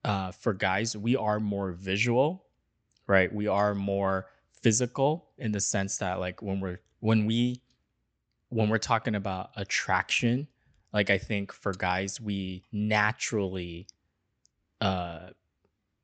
uh, for guys, we are more visual, right? We are more physical in the sense that like when we're when we when we're talking about attraction, like I think for guys, we naturally uh